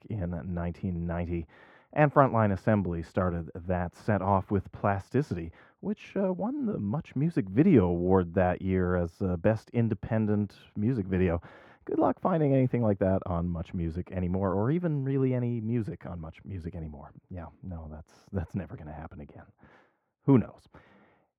in 1990 and frontline assembly started that set off with plasticity which uh, won the much music video award that year as uh, best independent music video good luck finding anything like that on much music anymore or even really any music on much music anymore yeah no that's that's never going to happen again who knows